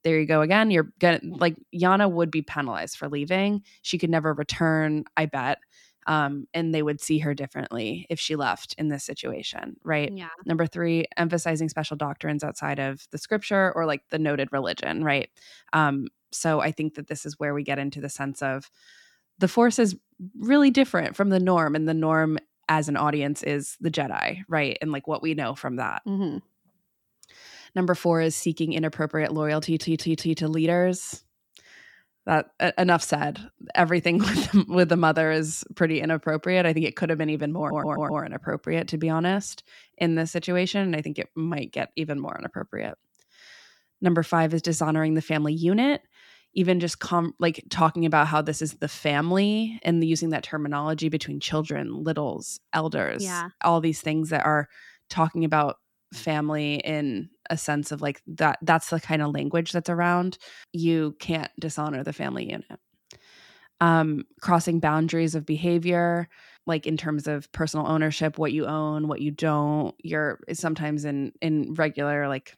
there you go again you're going like yana would be penalized for leaving she could never return i bet um and they would see her differently if she left in this situation right yeah. number three emphasizing special doctrines outside of the scripture or like the noted religion right um so i think that this is where we get into the sense of the force is really different from the norm and the norm as an audience is the jedi right and like what we know from that mm-hmm. number four is seeking inappropriate loyalty to leaders that enough said everything with the mother is pretty inappropriate i think it could have been even more inappropriate to be honest in this situation and i think it might get even more inappropriate number five is dishonoring the family unit even just com- like talking about how this is the family and the using that terminology between children littles elders yeah. all these things that are talking about family in a sense of like that that's the kind of language that's around you can't dishonor the family unit um, crossing boundaries of behavior like in terms of personal ownership what you own what you don't you're sometimes in in regular like